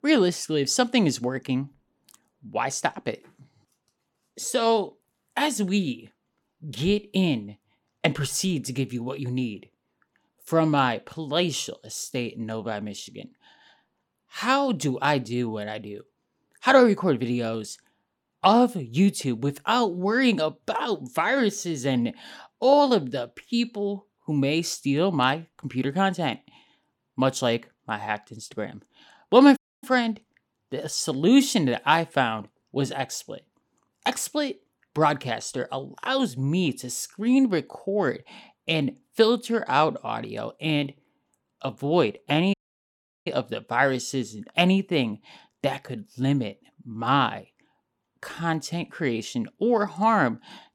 realistically, if something is working, why stop it? So as we get in and proceed to give you what you need. From my palatial estate in Novi, Michigan. How do I do what I do? How do I record videos of YouTube without worrying about viruses and all of the people who may steal my computer content, much like my hacked Instagram? Well, my friend, the solution that I found was XSplit. XSplit Broadcaster allows me to screen record. And filter out audio and avoid any of the viruses and anything that could limit my content creation or harm